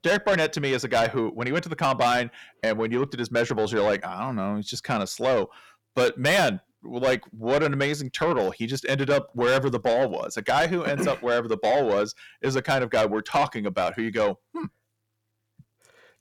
Derek Barnett to me is a guy who, when he went to the combine and when you looked at his measurables, you're like, I don't know, he's just kind of slow. But man, like, what an amazing turtle! He just ended up wherever the ball was. A guy who ends up wherever the ball was is the kind of guy we're talking about. Who you go? Hmm.